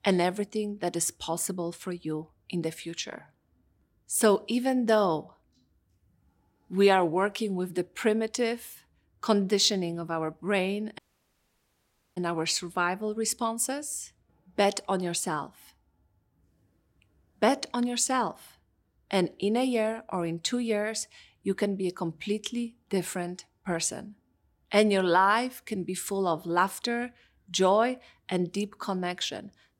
and everything that is possible for you in the future. So, even though we are working with the primitive conditioning of our brain and our survival responses, bet on yourself. Bet on yourself. And in a year or in two years, you can be a completely different person. And your life can be full of laughter, joy, and deep connection,